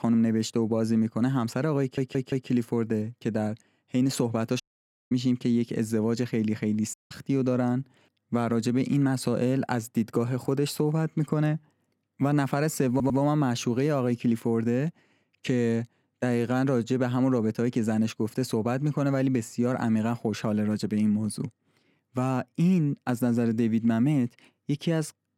نوشته و بازی میکنه همسر آقای کلیفورده که در حین صحبتاش میشیم که یک ازدواج خیلی خیلی سختی رو دارن و راجبه این مسائل از دیدگاه خودش صحبت میکنه و نفر سوم هم معشوقه آقای کلیفورده که دقیقا راجع به همون رابطه که زنش گفته صحبت میکنه ولی بسیار عمیقا خوشحال راجبه این موضوع و این از نظر دیوید ممت یکی از